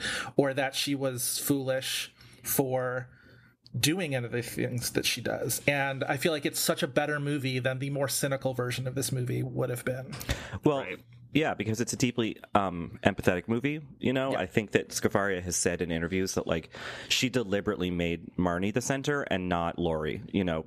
or that she was foolish for doing any of the things that she does. And I feel like it's such a better movie than the more cynical version of this movie would have been. Well, Yeah, because it's a deeply um, empathetic movie, you know? Yeah. I think that Scafaria has said in interviews that, like, she deliberately made Marnie the center and not Laurie, you know,